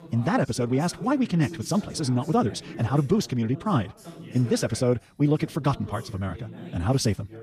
In that episode, we asked why we connect with some places and not with others, and how to boost community pride. In this episode, we look at forgotten parts of America and how to save them.